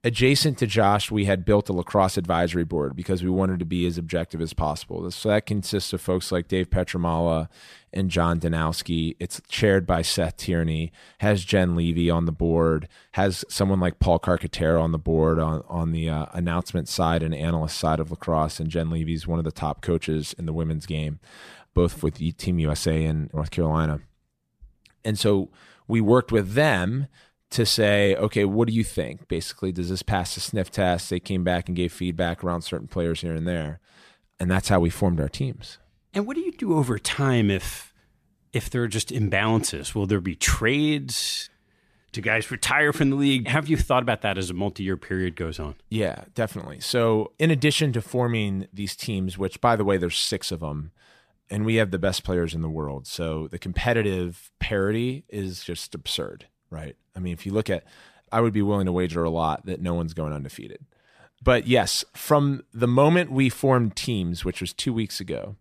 Adjacent to Josh, we had built a lacrosse advisory board because we wanted to be as objective as possible. So that consists of folks like Dave Petromala and John Donowski. It's chaired by Seth Tierney, has Jen Levy on the board, has someone like Paul Carcatero on the board on, on the uh, announcement side and analyst side of lacrosse, and Jen Levy one of the top coaches in the women's game, both with the Team USA and North Carolina. And so we worked with them – to say, okay, what do you think? Basically, does this pass the sniff test? They came back and gave feedback around certain players here and there. And that's how we formed our teams. And what do you do over time if, if there are just imbalances? Will there be trades? Do guys retire from the league? Have you thought about that as a multi year period goes on? Yeah, definitely. So, in addition to forming these teams, which by the way, there's six of them, and we have the best players in the world. So, the competitive parity is just absurd, right? i mean, if you look at, i would be willing to wager a lot that no one's going undefeated. but yes, from the moment we formed teams, which was two weeks ago,